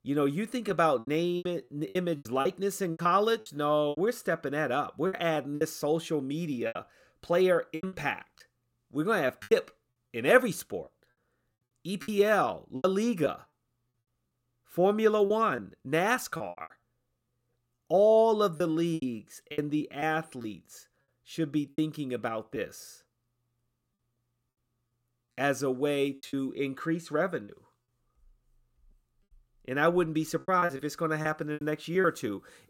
you know, you think about name, image, likeness in college? No, we're stepping that up. We're adding this social media player impact. We're going to have Pip. In every sport, EPL, La Liga, Formula One, NASCAR, all of the leagues and the athletes should be thinking about this as a way to increase revenue. And I wouldn't be surprised if it's going to happen in the next year or two.